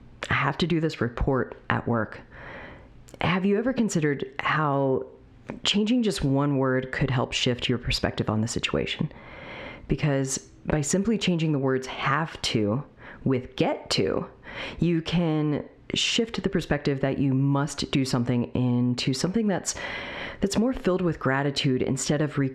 i have to do this report at work have you ever considered how changing just one word could help shift your perspective on the situation? Because by simply changing the words have to with get to, you can shift the perspective that you must do something into something that's, that's more filled with gratitude instead of